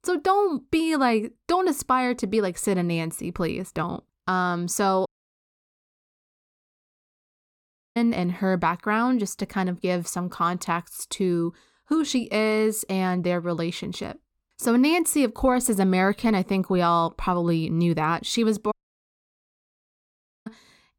so don't be like, don't aspire to be like Sid and Nancy, please don't. Um. So Spungen and her background, just to kind of give some context to who she is and their relationship. So, Nancy, of course, is American. I think we all probably knew that. She was born